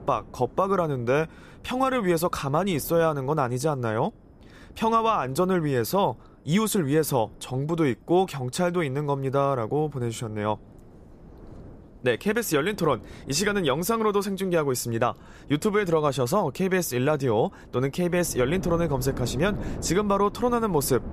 겁박을 하는데 평화를 위해서 가만히 있어야 하는 건 아니지 않나요? 평화와 안전을 위해서 이웃을 위해서 정부도 있고 경찰도 있는 겁니다라고 보내주셨네요. 네, KBS 열린 토론, 이 시간은 영상으로도 생중계하고 있습니다. 유튜브에 들어가셔서 KBS 일 라디오 또는 KBS 열린 토론을 검색하시면 지금 바로 토론하는 모습